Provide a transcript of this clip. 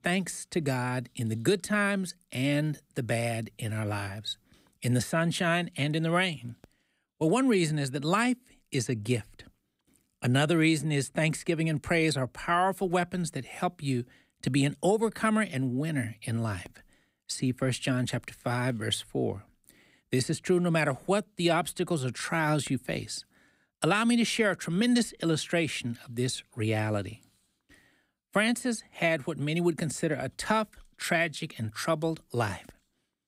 thanks to god in the good times and the bad in our lives in the sunshine and in the rain. Well, one reason is that life is a gift. Another reason is thanksgiving and praise are powerful weapons that help you to be an overcomer and winner in life. See 1st John chapter 5 verse 4. This is true no matter what the obstacles or trials you face. Allow me to share a tremendous illustration of this reality. Francis had what many would consider a tough, tragic and troubled life.